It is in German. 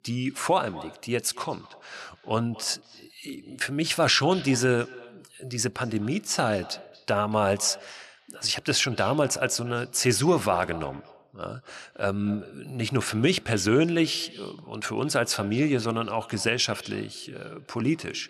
die vor einem liegt, die jetzt kommt. Und für mich war schon diese, diese Pandemiezeit damals also ich habe das schon damals als so eine Zäsur wahrgenommen ja? ähm, nicht nur für mich persönlich und für uns als Familie sondern auch gesellschaftlich äh, politisch